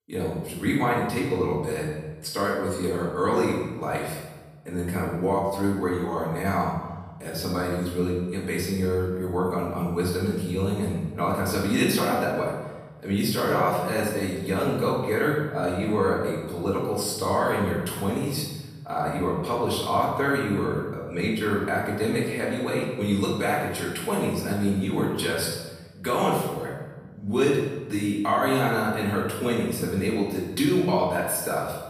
you know rewind the tape a little bit start with your early life and then kind of walk through where you are now as somebody who's really you know basing your your work on on wisdom and healing and, and all that kind of stuff but you didn't start out that way i mean you started off as a young go-getter uh, you were a political star in your 20s uh, you were a published author you were a major academic heavyweight when you look back at your 20s i mean you were just going for it would the ariana in her 20s have been able to do all that stuff